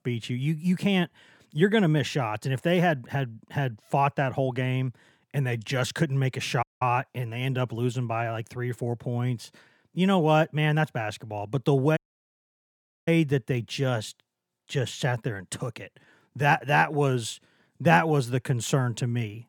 beat you. You you can't. You're gonna miss shots, and if they had had had fought that whole game and they just couldn't make a shot and they end up losing by like three or four points, you know what, man, that's basketball. But the way that they just just sat there and took it, that that was that was the concern to me